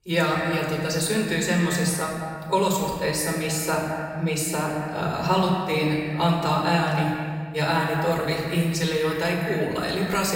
Ja, ja tota, se syntyi semmoisissa olosuhteissa, missä, missä öö, haluttiin antaa ääni, ja äänitorvi ihmisille, joita ei kuulla. Eli